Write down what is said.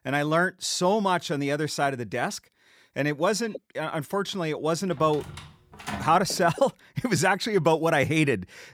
and i learned so much on the other side of the desk. And it wasn't. Unfortunately, it wasn't about how to sell. It was actually about what I hated.